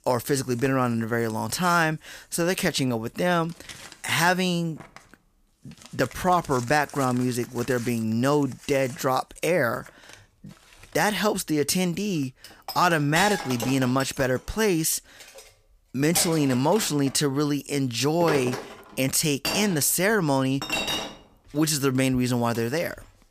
or physically been around in a very long time. So they're catching up with them. Having the proper background music with there being no dead drop air, that helps the attendee automatically be in a much better place. Mentally and emotionally, to really enjoy and take in the ceremony, which is the main reason why they're there.